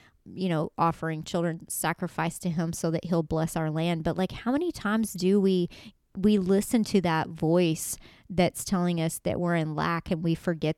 you know, offering children sacrifice to him so that he'll bless our land. But, like, how many times do we? We listen to that voice that's telling us that we're in lack, and we forget